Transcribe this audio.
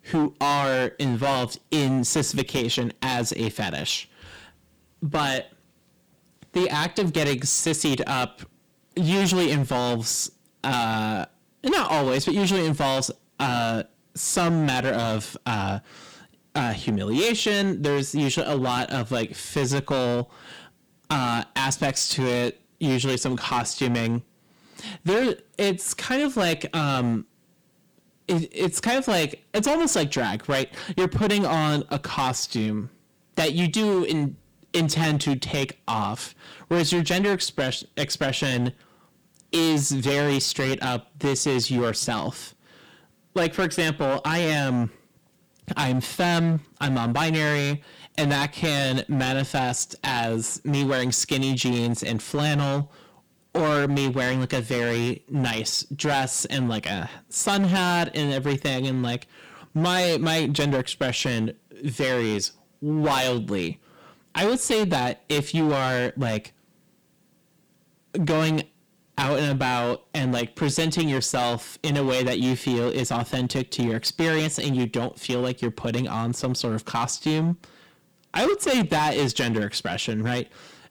who are involved in sissification as a fetish but the act of getting sissied up usually involves uh not always but usually involves uh some matter of uh uh, humiliation there's usually a lot of like physical uh aspects to it usually some costuming there it's kind of like um it, it's kind of like it's almost like drag right you're putting on a costume that you do in, intend to take off whereas your gender expression expression is very straight up this is yourself like for example i am I'm femme I'm non-binary and that can manifest as me wearing skinny jeans and flannel or me wearing like a very nice dress and like a sun hat and everything and like my my gender expression varies wildly I would say that if you are like going out out and about and like presenting yourself in a way that you feel is authentic to your experience and you don't feel like you're putting on some sort of costume. I would say that is gender expression, right?